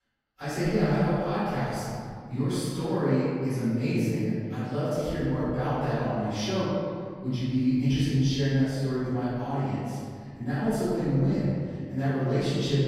I say, Hey, I have a podcast. Your story is amazing. I'd love to hear more about that on my show. Would you be interested in sharing that story with my audience? And now it's a win win. And that relationship